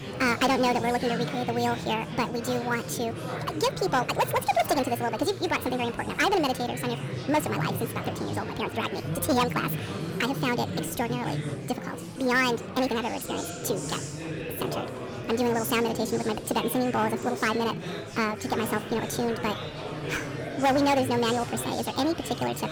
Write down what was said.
uh, I don't know that we're looking to recreate the wheel here, but we do want to give people. Let's let's get let's dig into this a little bit because you you brought something very important up. I've been a meditator, Sonia most of my life since about 13 years old my parents dragged me to tm class i have found it extraordinarily difficult beyond anything i've ever experienced to get centered i'm doing a little sound meditation with my tibetan singing bowl as a little 5 minute uh, to get myself you know attuned but where we know there's no manual per se is there any particular tip